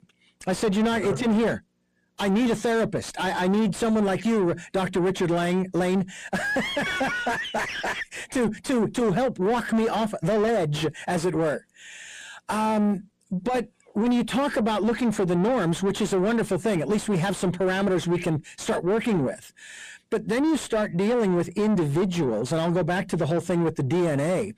I said, you're not, it's in here. I need a therapist. I, I need someone like you, Dr. Richard Lang Lane, to to to help walk me off the ledge, as it were. Um but when you talk about looking for the norms which is a wonderful thing at least we have some parameters we can start working with but then you start dealing with individuals and i'll go back to the whole thing with the dna